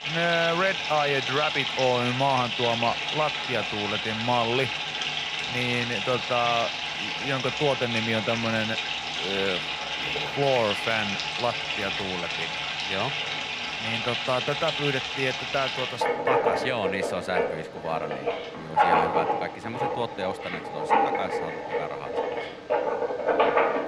Red Eyed Rabbit Oy maahan tuoma lattiatuuletin malli, niin tota, jonka tuotennimi on tämmöinen floor fan lattiatuuletin. Joo. Niin tota, tätä pyydettiin, että tämä tuotaisiin takaisin. Joo, niissä on sähköiskuvaara, niin, niin olisi ihan hyvä, että kaikki semmoisen tuotteen ostaneet, että se sen takaisin, saa totta kai rahat sitten siitä.